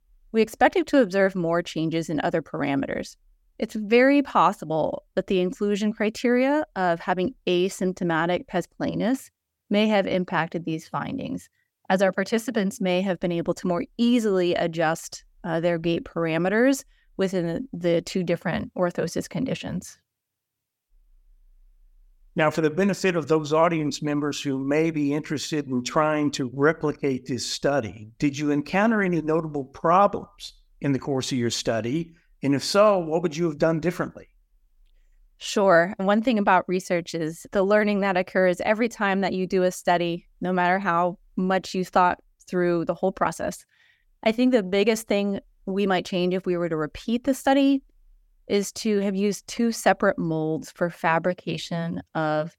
we expected to observe more changes in other parameters. It's very possible that the inclusion criteria of having asymptomatic pes planus may have impacted these findings as our participants may have been able to more easily adjust uh, their gait parameters within the, the two different orthosis conditions. Now for the benefit of those audience members who may be interested in trying to replicate this study, did you encounter any notable problems in the course of your study? And if so, what would you have done differently? Sure. One thing about research is the learning that occurs every time that you do a study, no matter how much you thought through the whole process. I think the biggest thing we might change if we were to repeat the study is to have used two separate molds for fabrication of